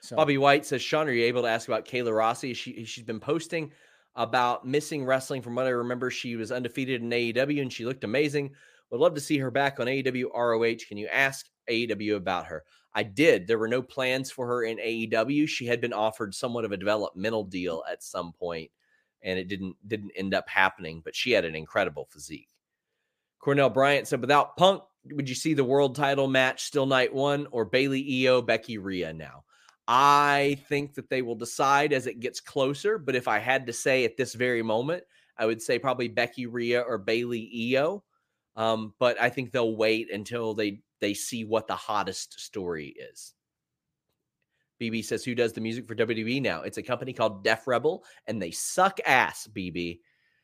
so. Bobby White says, Sean, are you able to ask about Kayla Rossi? She she's been posting about missing wrestling. From what I remember, she was undefeated in AEW and she looked amazing. Would love to see her back on AEW ROH. Can you ask AEW about her? I did. There were no plans for her in AEW. She had been offered somewhat of a developmental deal at some point, and it didn't didn't end up happening, but she had an incredible physique. Cornell Bryant said, Without punk, would you see the world title match still night one? Or Bailey EO Becky Rhea now. I think that they will decide as it gets closer. But if I had to say at this very moment, I would say probably Becky Rhea or Bailey EO. Um, but I think they'll wait until they, they see what the hottest story is. BB says, who does the music for WWE now? It's a company called deaf rebel and they suck ass. BB